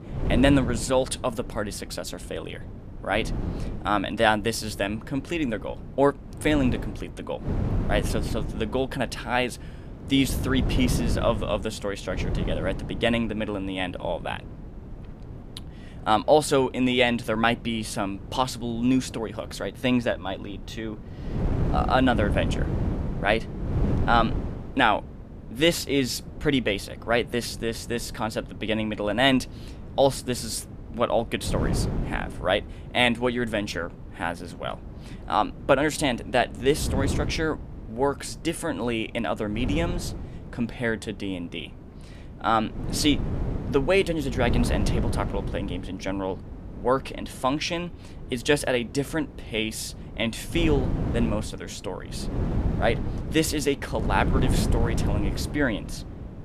and then the result of the party's success or failure right um, and then this is them completing their goal or failing to complete the goal right so so the goal kind of ties these three pieces of, of the story structure together right the beginning the middle and the end all of that um, also in the end there might be some possible new story hooks right things that might lead to a- another adventure right um, now, this is pretty basic, right? This, this, this concept—the beginning, middle, and end—also this is what all good stories have, right? And what your adventure has as well. Um, but understand that this story structure works differently in other mediums compared to D and D. See, the way Dungeons and Dragons and tabletop role-playing games in general work and function is just at a different pace and feel than most other stories right? This is a collaborative storytelling experience,